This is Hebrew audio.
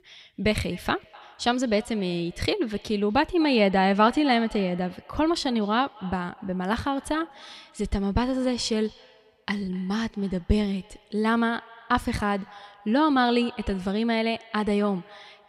בחיפה, שם זה בעצם התחיל וכאילו באתי עם הידע, העברתי להם את הידע וכל מה שאני רואה בא, במהלך ההרצאה זה את המבט הזה של על מה את מדברת, למה אף אחד לא אמר לי את הדברים האלה עד היום,